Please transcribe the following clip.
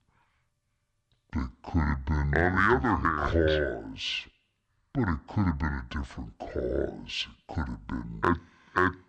It could have been on a the other hand, cause. But it could have been a different cause. It could have been. At, at